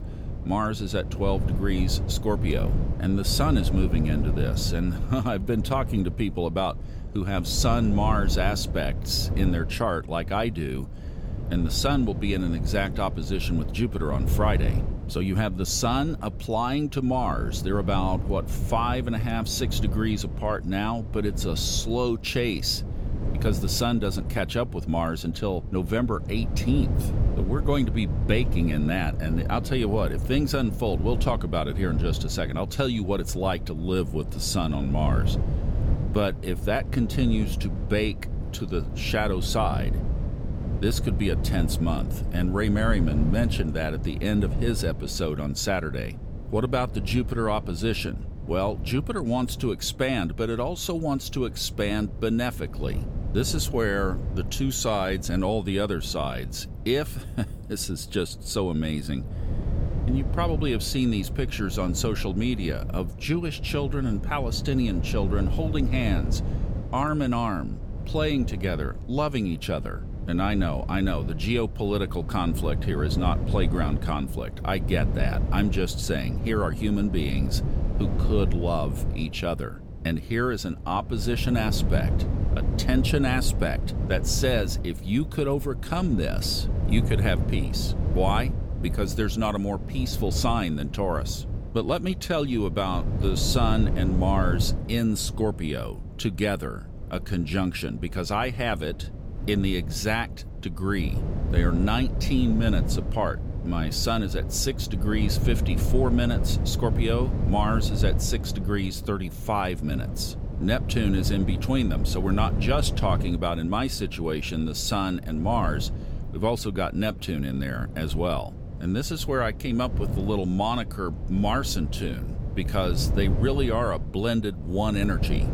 Mars is at 12 degrees Scorpio, and the Sun is moving into this. And I've been talking to people about who have Sun-Mars aspects in their chart, like I do. And the Sun will be in an exact opposition with Jupiter on Friday, so you have the Sun applying to Mars. They're about what five and a half, six degrees apart now, but it's a slow chase. Because the Sun doesn't catch up with Mars until November 18th. We're going to be baking in that, and I'll tell you what. if things unfold, we'll talk about it here in just a second. I'll tell you what it's like to live with the Sun on Mars. But if that continues to bake to the shadow side, this could be a tense month. and Ray Merriman mentioned that at the end of his episode on Saturday. What about the Jupiter opposition? Well, Jupiter wants to expand, but it also wants to expand benefically. This is where the two sides and all the other sides, if this is just so amazing, and you probably have seen these pictures on social media of Jewish children and Palestinian children holding hands, arm in arm, playing together, loving each other. And I know, I know, the geopolitical conflict here is not playground conflict. I get that. I'm just saying, here are human beings who could love each other. And here is an opposition aspect. A tension aspect that says if you could overcome this, you could have peace. Why? Because there's not a more peaceful sign than Taurus. But let me tell you about the Sun and Mars in Scorpio together, a conjunction, because I have it in the exact degree. They are 19 minutes apart. My Sun is at 6 degrees 54 minutes, Scorpio. Mars is at 6 degrees 35 minutes neptune is in between them, so we're not just talking about in my situation the sun and mars. we've also got neptune in there as well. and this is where i came up with the little moniker marson tune, because they really are a blended one energy.